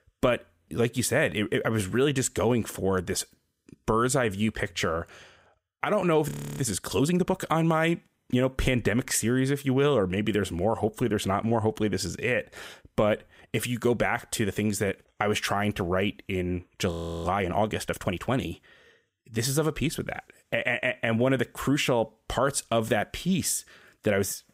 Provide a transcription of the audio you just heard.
But like you said, it, it, I was really just going for this bird's eye view picture. I don't know if this is closing the book on my you know pandemic series if you will or maybe there's more hopefully there's not more hopefully this is it but if you go back to the things that i was trying to write in july and august of 2020 this is of a piece with that and one of the crucial parts of that piece that i was